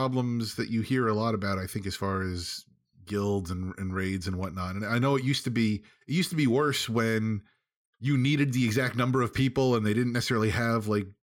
that you hear a lot about. I think as far as guilds and and raids and whatnot, and I know it used to be it used to be worse when you needed the exact number of people, and they didn't necessarily have like uh,